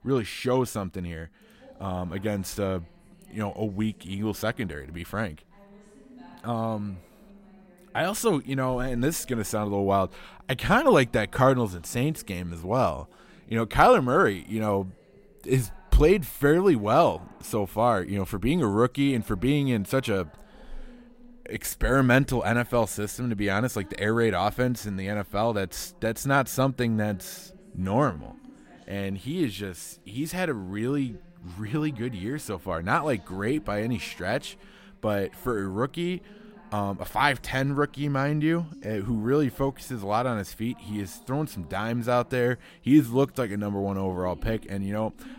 really show something here um, against uh, you know a weak eagle secondary to be frank um i also you know and this is going to sound a little wild i kind of like that cardinals and saints game as well you know kyler murray you know is played fairly well so far you know for being a rookie and for being in such a experimental nfl system to be honest like the air raid offense in the nfl that's that's not something that's normal and he is just—he's had a really, really good year so far. Not like great by any stretch, but for a rookie, um, a five ten rookie, mind you, uh, who really focuses a lot on his feet, he has thrown some dimes out there. He's looked like a number one overall pick, and you know,